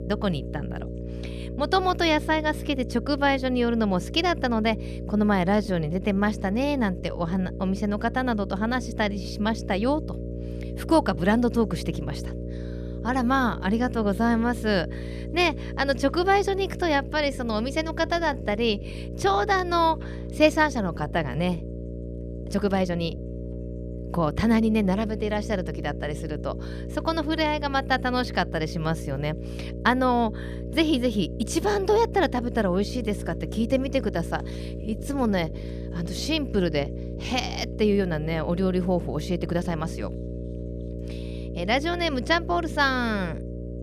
どこに行ったんだろうもともと野菜が好きで直売所に寄るのも好きだったのでこの前ラジオに出てましたねなんてお,はなお店の方などと話したりしましたよと福岡ブランドトークしてきましたあらまあありがとうございますねあの直売所に行くとやっぱりそのお店の方だったりちょうどあの生産者の方がね直売所にこう棚にね並べていらっしゃる時だったりするとそこのふれあいがまた楽しかったりしますよねあのー、ぜひぜひ一番どうやったら食べたら美味しいですかって聞いてみてくださいいつもねあのシンプルで「へーっていうようなねお料理方法を教えてくださいますよ。えー、ラジオネームチャンポームんさ